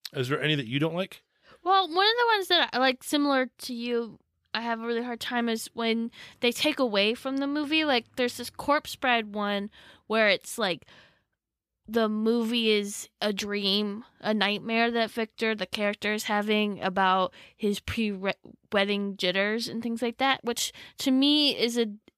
is there any that you don't like? Well, one of the ones that I like, similar to you, I have a really hard time is when they take away from the movie. Like, there's this Corpse Bride one where it's like the movie is a dream, a nightmare that Victor, the character, is having about his pre-wedding jitters and things like that. Which to me is a